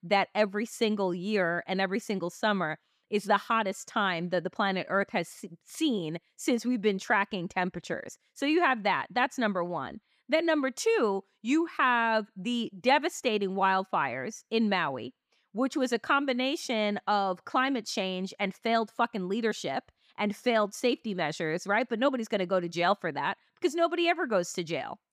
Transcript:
that every single year and every single summer. Is the hottest time that the planet Earth has seen since we've been tracking temperatures. So you have that. That's number one. Then, number two, you have the devastating wildfires in Maui, which was a combination of climate change and failed fucking leadership and failed safety measures, right? But nobody's gonna go to jail for that because nobody ever goes to jail,